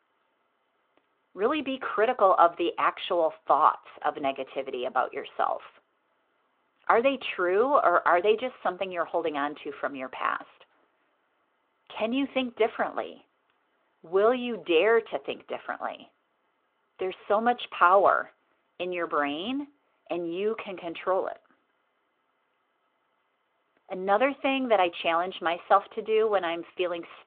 Really be critical of the actual thoughts of negativity about yourself. Are they true or are they just something you're holding on to from your past? Can you think differently? Will you dare to think differently? There's so much power in your brain and you can control it. Another thing that I challenge myself to do when I'm feeling